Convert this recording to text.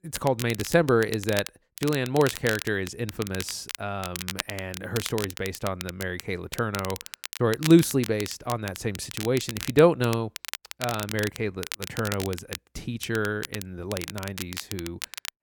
it's called May December is that Julianne Moore's character is infamous, um, and her story is based on the Mary Kay Letourneau story, loosely based on that same situation. If you don't know, uh, Mary Kay Le- Letourneau was a teacher in the late '90s who